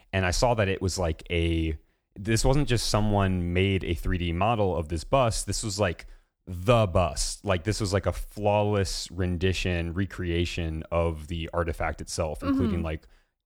and I saw that it was like a, this wasn't just someone made a 3D model of this bus. This was like the bus, like this was like a flawless rendition, recreation of the artifact itself, including mm-hmm. like